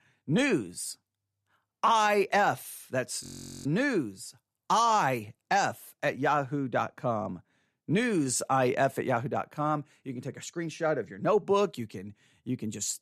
news if that's news if at yahoo.com Newsif at yahoo.com. You can take a screenshot of your notebook. You can, you can just